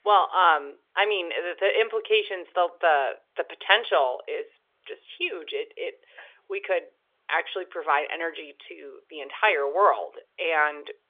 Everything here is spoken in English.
Well, um, I mean, the, the implications, the, the the potential is just huge. It it we could actually provide energy to the entire world, and